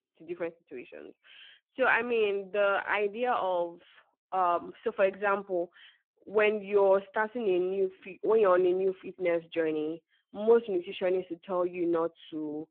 to different situations. So I mean, the idea of um, so for example, when you're starting a new when you're on a new fitness journey, most nutritionists will tell you not to